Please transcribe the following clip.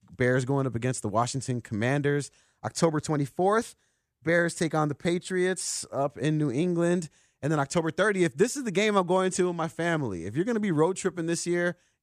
Bears going up against the Washington Commanders. October 24th, Bears take on the Patriots up in New England. And then October 30th, this is the game I'm going to with my family. If you're going to be road tripping this year,